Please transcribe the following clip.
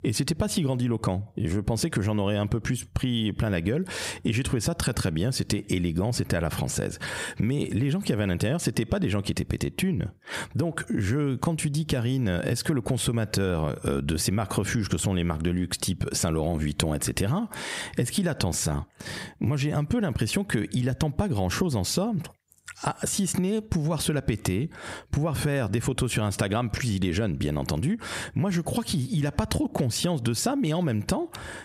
et c'était pas si grandiloquent. Je pensais que j'en aurais un peu plus pris plein la gueule et j'ai trouvé ça très très bien. C'était élégant, c'était à la française. Mais les gens qui avaient à l'intérieur, c'était pas des gens qui étaient pétés de thunes, Donc, je, quand tu dis Karine, est-ce que le consommateur de ces marques refuge, que sont les marques de luxe type Saint Laurent, Vuitton, etc., est-ce qu'il attend ça Moi, j'ai un peu l'impression qu'il attend pas grand-chose en somme, si ce n'est pouvoir se la péter. Pouvoir faire des photos sur Instagram, plus il est jeune, bien entendu. Moi, je crois qu'il n'a pas trop conscience de ça, mais en même temps,